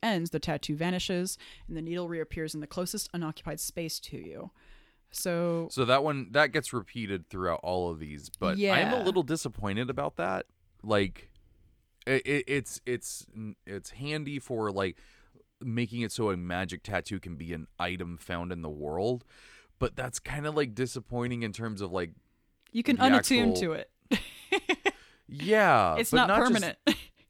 ends, the tattoo vanishes and the needle reappears in the closest unoccupied space to you. So so that one that gets repeated throughout all of these, but yeah. I am a little disappointed about that. Like it, it, it's it's it's handy for like making it so a magic tattoo can be an item found in the world, but that's kind of like disappointing in terms of like you can unattune actual... to it. yeah, it's but not, not permanent. Just...